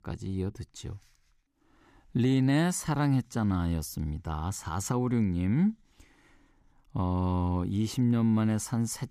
이어 듣지요. 린의 사랑했잖아였습니다. 사사오류님 어2 0년 만에 산새